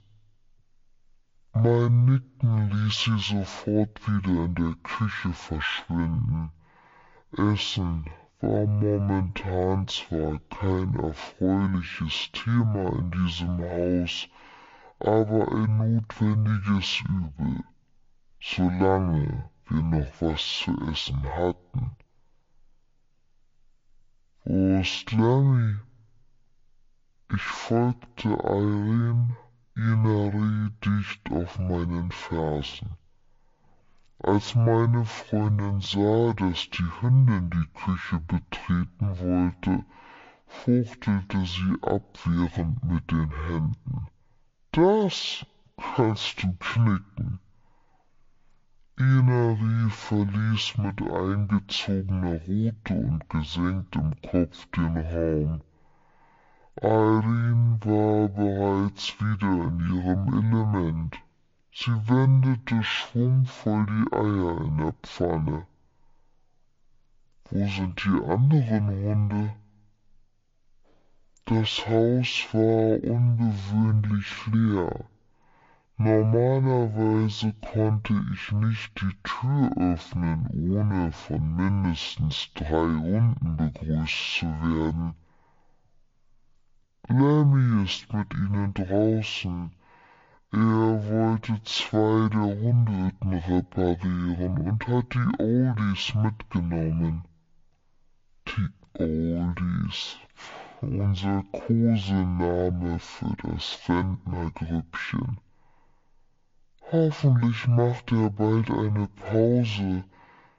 Mein Nicken ließ sie sofort wieder in der Küche verschwinden. Essen war momentan zwar kein erfreuliches Thema in diesem Haus, aber ein notwendiges Übel, solange wir noch was zu essen hatten. Wo ist Lemmy? Ich folgte Irene, Inari dicht auf meinen Fersen. Als meine Freundin sah, dass die Hündin die Küche betreten wollte, fuchtelte sie abwehrend mit den Händen. Das kannst du knicken. Inari verließ mit eingezogener Rute und gesenktem Kopf den Raum. Irene war bereits wieder in ihrem Element. Sie wendete schwungvoll die Eier in der Pfanne. Wo sind die anderen Hunde? Das Haus war ungewöhnlich leer. Normalerweise konnte ich nicht die Tür öffnen, ohne von mindestens drei unten begrüßt zu werden. Lemmy ist mit ihnen draußen. Er wollte zwei der Hundehütten reparieren und hat die Oldies mitgenommen. Die Oldies? Unser Kosename für das Rentnergrüppchen. Hoffentlich macht er bald eine Pause,